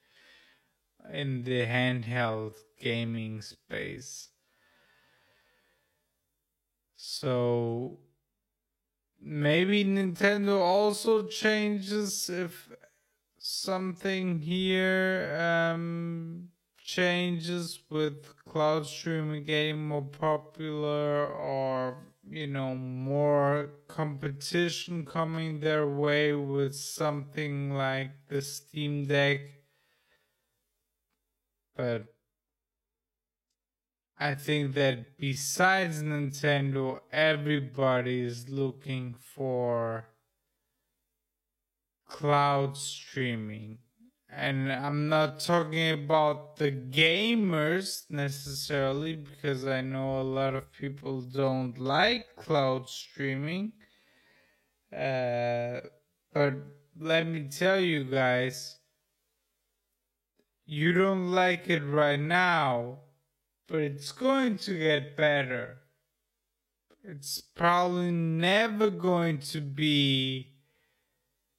in the handheld gaming space. So maybe Nintendo also changes if. Something here um, changes with cloud streaming getting more popular, or you know, more competition coming their way with something like the Steam Deck. But I think that besides Nintendo, everybody is looking for cloud streaming, and I'm not talking about the gamers necessarily because I know a lot of people don't like cloud streaming. Uh, but let me tell you guys, you don't like it right now, but it's going to get better, it's probably never going to be.